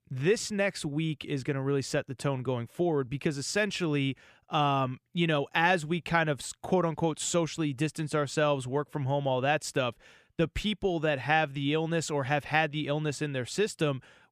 this next week is going to really set the tone going forward, because essentially, um, you know, as we kind of quote unquote socially distance ourselves, work from home, all that stuff. The people that have the illness or have had the illness in their system,